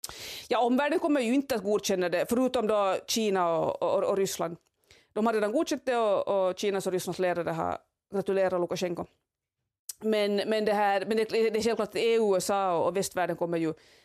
Ja, omvärlden kommer ju inte att godkänna det, förutom då Kina och, och, och Ryssland. De har redan godkänt det och, och Kinas och Rysslands ledare har gratulerat Lukasjenko. Men, men, det, här, men det, det är självklart att EU, USA och västvärlden kommer ju